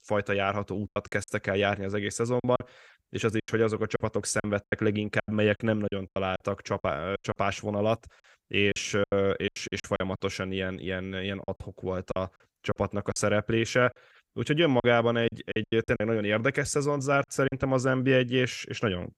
járható utat kezdtek el járni az egész szezonban, és az is, hogy azok a csapatok szenvedtek leginkább, melyek nem nagyon találtak csapá, csapás csapásvonalat, és, és, és, folyamatosan ilyen, ilyen, ilyen adhok volt a csapatnak a szereplése. Úgyhogy önmagában egy, egy tényleg nagyon érdekes szezon zárt szerintem az nb 1, és, és nagyon